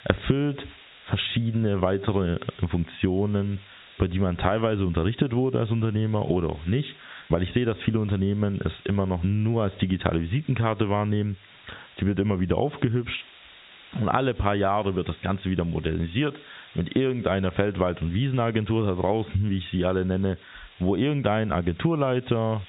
erfüllt verschiedene weitere Funktionen, bei die man teilweise unterrichtet wurde als Unternehmer oder auch nicht, weil ich sehe, dass viele Unternehmen es immer noch nur als digitale Visitenkarte wahrnehmen. Die wird immer wieder aufgehübscht. Und alle paar Jahre wird das Ganze wieder modernisiert mit irgendeiner Feldwald- und Wiesenagentur da draußen, wie ich sie alle nenne, wo irgendein Agenturleiter,